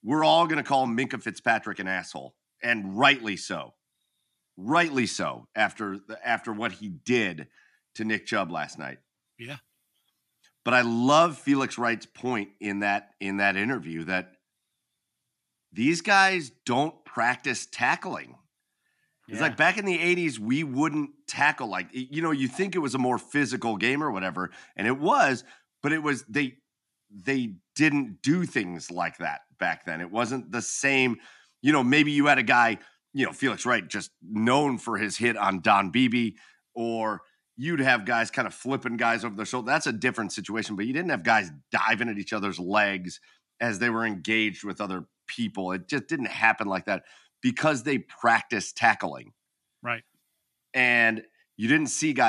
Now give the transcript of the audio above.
We're all gonna call Minka Fitzpatrick an asshole, and rightly so. Rightly so, after the, after what he did to Nick Chubb last night. Yeah, but I love Felix Wright's point in that in that interview that these guys don't practice tackling. Yeah. It's like back in the '80s, we wouldn't tackle like you know. You think it was a more physical game or whatever, and it was, but it was they they didn't do things like that back then. It wasn't the same, you know. Maybe you had a guy. You know, Felix Wright, just known for his hit on Don Beebe, or you'd have guys kind of flipping guys over their shoulder. That's a different situation, but you didn't have guys diving at each other's legs as they were engaged with other people. It just didn't happen like that because they practiced tackling, right? And you didn't see